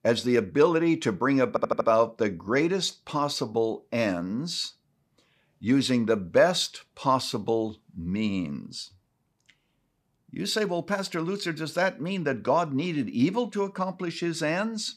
as the ability to bring about the greatest possible ends using the best possible means. You say, well, Pastor Luther, does that mean that God needed evil to accomplish his ends?